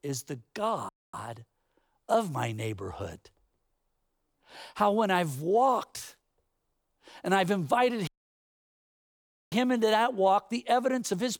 is the God of my neighborhood. How, when I've walked, and i've invited him into that walk the evidence of his